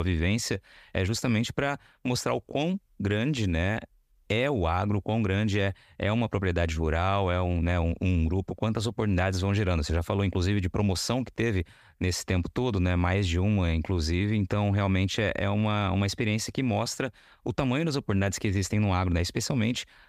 vivência, é justamente para mostrar o quão grande, né? é o Agro quão grande é é uma propriedade rural é um, né, um, um grupo quantas oportunidades vão gerando você já falou inclusive de promoção que teve nesse tempo todo né mais de uma inclusive então realmente é, é uma, uma experiência que mostra o tamanho das oportunidades que existem no Agro né especialmente